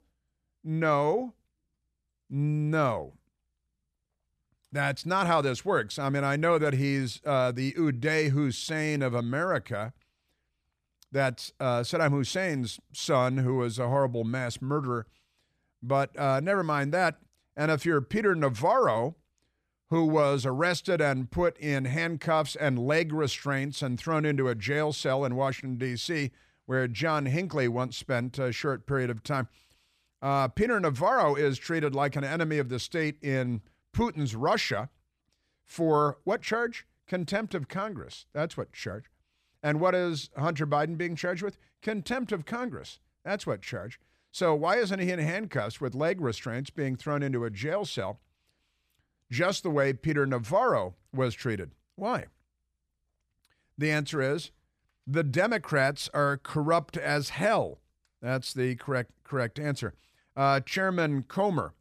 no, no. That's not how this works. I mean I know that he's uh, the Uday Hussein of America that's uh, Saddam Hussein's son who was a horrible mass murderer but uh, never mind that. and if you're Peter Navarro who was arrested and put in handcuffs and leg restraints and thrown into a jail cell in Washington DC where John Hinckley once spent a short period of time, uh, Peter Navarro is treated like an enemy of the state in, Putin's Russia for what charge? Contempt of Congress. That's what charge. And what is Hunter Biden being charged with? Contempt of Congress. That's what charge. So why isn't he in handcuffs with leg restraints being thrown into a jail cell just the way Peter Navarro was treated? Why? The answer is the Democrats are corrupt as hell. That's the correct correct answer. Uh, Chairman Comer,